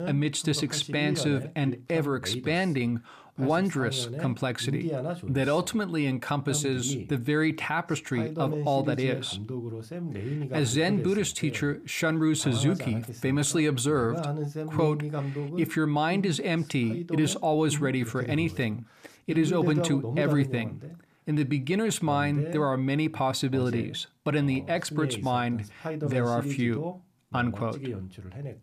amidst this expansive and ever expanding, wondrous complexity that ultimately encompasses the very tapestry of all that is. As Zen Buddhist teacher Shunru Suzuki famously observed, quote, if your mind is empty, it is always ready for anything. It is open to everything. In the beginner's mind, there are many possibilities, but in the expert's mind, there are few. Unquote.